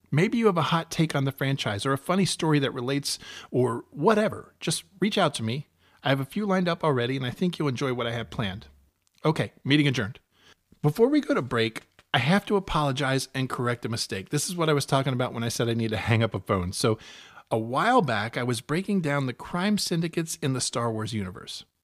Maybe you have a hot take on the franchise or a funny story that relates or whatever. Just reach out to me. I have a few lined up already, and I think you'll enjoy what I have planned. Okay, meeting adjourned. Before we go to break, I have to apologize and correct a mistake. This is what I was talking about when I said I need to hang up a phone. So a while back I was breaking down the crime syndicates in the Star Wars universe.